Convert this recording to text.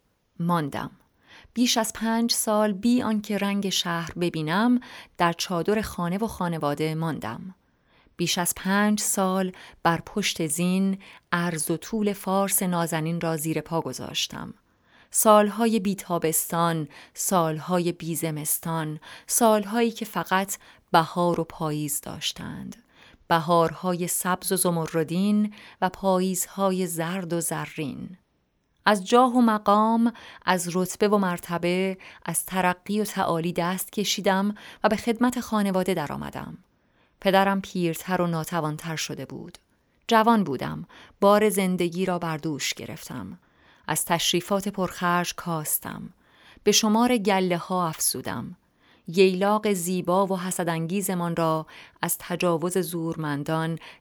ماندم. بیش از پنج سال بی آنکه رنگ شهر ببینم در چادر خانه و خانواده ماندم. بیش از پنج سال بر پشت زین عرض و طول فارس نازنین را زیر پا گذاشتم. سالهای بیتابستان، سالهای بیزمستان، سالهایی که فقط بهار و پاییز داشتند. بهارهای سبز و زمردین و, و پاییزهای زرد و زرین. از جاه و مقام، از رتبه و مرتبه، از ترقی و تعالی دست کشیدم و به خدمت خانواده درآمدم. پدرم پیرتر و ناتوانتر شده بود. جوان بودم، بار زندگی را بردوش گرفتم، از تشریفات پرخرج کاستم به شمار گله ها افسودم ییلاق زیبا و حسدانگیز من را از تجاوز زورمندان